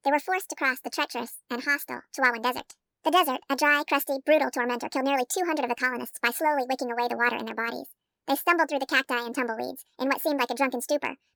they were forced to cross the treacherous and hostile Chihuahuan Desert. The desert, a dry, crusty, brutal tormentor, killed nearly 200 of the colonists by slowly wicking away the water in their bodies. They stumbled through the cacti and tumbleweeds in what seemed like a drunken stupor,